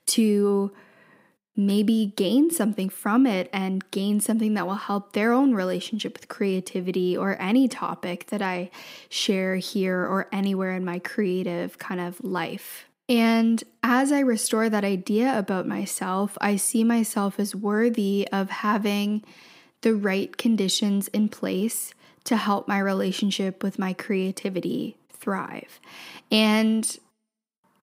to Maybe gain something from it and gain something that will help their own relationship with creativity or any topic that I share here or anywhere in my creative kind of life. And as I restore that idea about myself, I see myself as worthy of having the right conditions in place to help my relationship with my creativity thrive. And